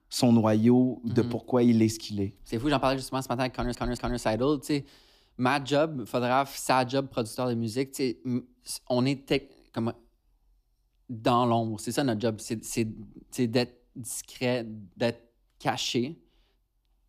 son noyau, de mm-hmm. pourquoi il est ce qu'il est. C'est fou, j'en parlais justement ce matin avec Connor Seidel. Tu sais, ma job, Fodraf, sa job, producteur de musique, t'sais, on est tech, comme dans l'ombre. C'est ça notre job, c'est, c'est d'être discret, d'être caché. Tu